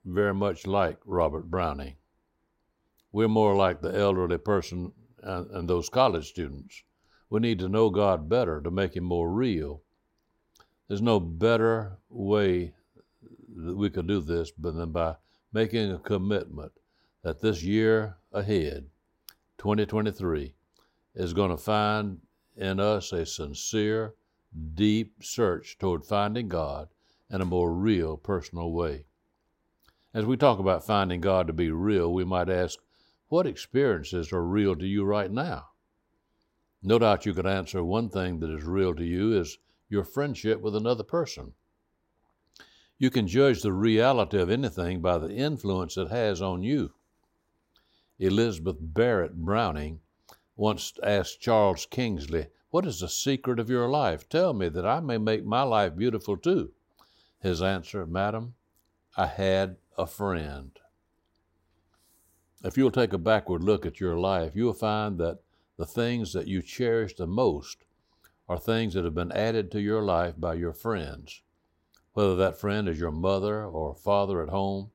very much like Robert Browning. We are more like the elderly person and those college students. We need to know God better to make him more real. There's no better way that we could do this than by making a commitment that this year ahead, 2023, is going to find in us a sincere, deep search toward finding God in a more real, personal way. As we talk about finding God to be real, we might ask, what experiences are real to you right now? No doubt you could answer one thing that is real to you is. Your friendship with another person. You can judge the reality of anything by the influence it has on you. Elizabeth Barrett Browning once asked Charles Kingsley, What is the secret of your life? Tell me that I may make my life beautiful too. His answer, Madam, I had a friend. If you'll take a backward look at your life, you'll find that the things that you cherish the most are things that have been added to your life by your friends whether that friend is your mother or father at home